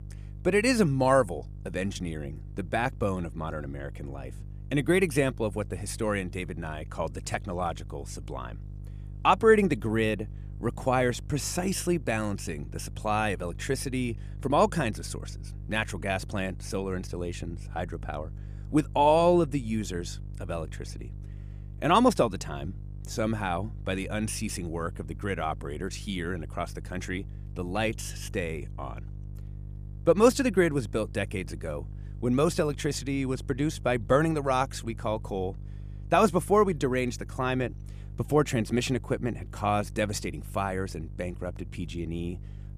But it is a marvel of engineering, the backbone of modern American life, and a great example of what the historian David Nye called the technological sublime. Operating the grid requires precisely balancing the supply of electricity from all kinds of sources natural gas plants, solar installations, hydropower with all of the users of electricity. And almost all the time, somehow, by the unceasing work of the grid operators here and across the country, the lights stay on. But most of the grid was built decades ago, when most electricity was produced by burning the rocks we call coal. That was before we deranged the climate, before transmission equipment had caused devastating fires and bankrupted PG&E,